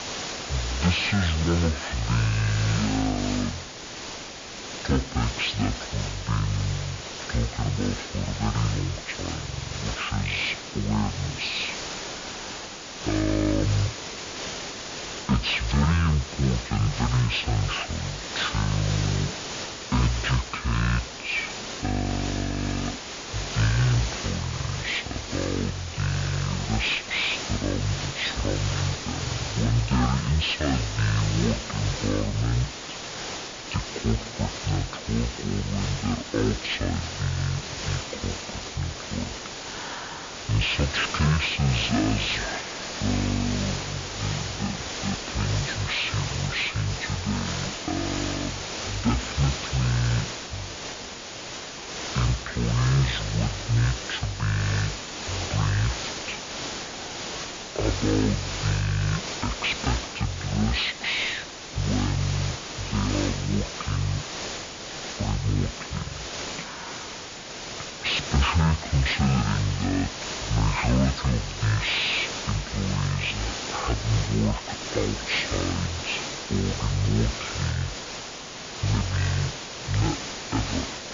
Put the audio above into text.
this is one of the uh, topics that we've been talking about for a very long time, which is awareness. Um, it's very important, very essential to educate uh, the employees about the risks surrounding them when they're inside the work environment the corporate network or when they're outside the, the corporate network in such cases as uh, the, the, the things we see, we're seeing today uh, definitely employees would need to be briefed about the expected risks when they are working remotely especially considering that majority of these employees haven't worked outside or remotely Maybe never,